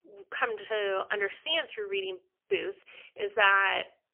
come to understand through reading booth is that